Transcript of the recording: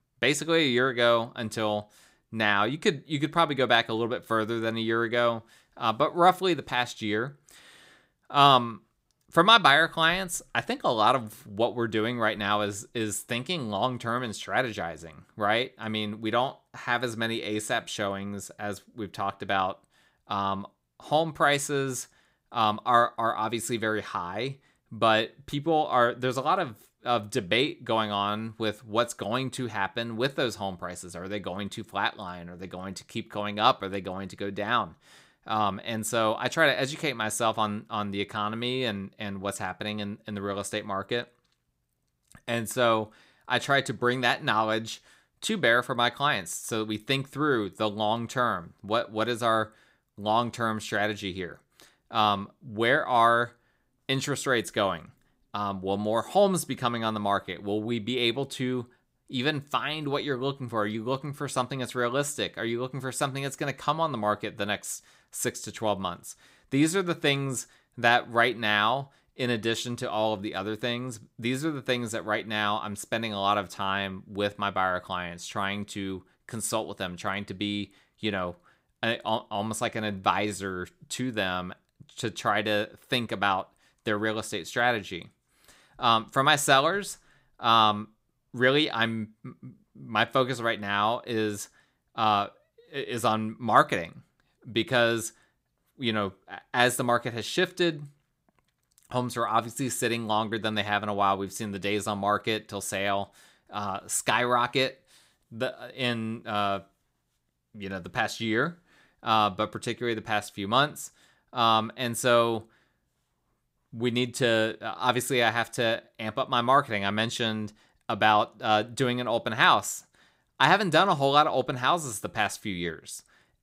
basically a year ago until now. You could you could probably go back a little bit further than a year ago uh but roughly the past year um for my buyer clients, I think a lot of what we're doing right now is is thinking long term and strategizing, right? I mean, we don't have as many ASAP showings as we've talked about. Um, home prices um, are, are obviously very high, but people are, there's a lot of, of debate going on with what's going to happen with those home prices. Are they going to flatline? Are they going to keep going up? Are they going to go down? Um, and so I try to educate myself on on the economy and, and what's happening in, in the real estate market. And so I try to bring that knowledge to bear for my clients, so that we think through the long term. What what is our long term strategy here? Um, where are interest rates going? Um, will more homes be coming on the market? Will we be able to? Even find what you're looking for? Are you looking for something that's realistic? Are you looking for something that's gonna come on the market the next six to 12 months? These are the things that right now, in addition to all of the other things, these are the things that right now I'm spending a lot of time with my buyer clients, trying to consult with them, trying to be, you know, almost like an advisor to them to try to think about their real estate strategy. Um, For my sellers, really I'm my focus right now is uh, is on marketing because you know as the market has shifted, homes are obviously sitting longer than they have in a while. We've seen the days on market till sale uh, skyrocket the in uh, you know the past year uh, but particularly the past few months um, and so we need to obviously I have to amp up my marketing. I mentioned, about uh, doing an open house, I haven't done a whole lot of open houses the past few years.